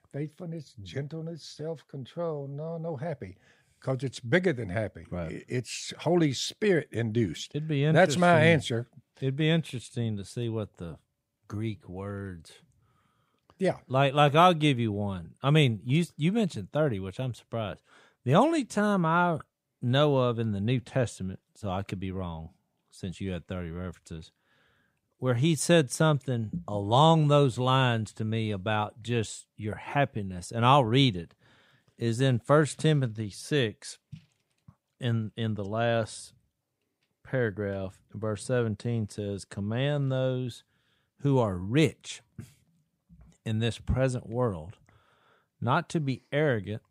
Faithfulness, gentleness, self control. No, no, happy, because it's bigger than happy. Right. it's Holy Spirit induced. It'd be That's my answer. It'd be interesting to see what the Greek words. Yeah, like like I'll give you one. I mean, you you mentioned thirty, which I'm surprised. The only time I know of in the New Testament. So I could be wrong, since you had thirty references. Where he said something along those lines to me about just your happiness, and I'll read it, is in 1 Timothy 6, in, in the last paragraph, verse 17 says, Command those who are rich in this present world not to be arrogant,